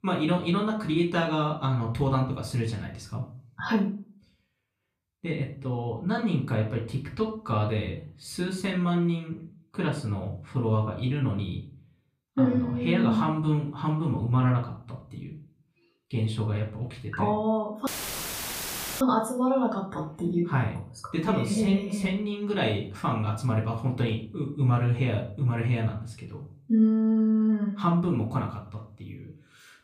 まあ、い,ろいろんなクリエイターがあの登壇とかするじゃないですかはいで、えっと、何人かやっぱり TikToker で数千万人クラスのフォロワーがいるのにあの部屋が半分半分も埋まらなかったっていう現象がやっぱ起きててファン集まらなかったっていうではいで多分1000人ぐらいファンが集まれば本当にに埋まる部屋埋まる部屋なんですけどうーん半分も来なかったっていう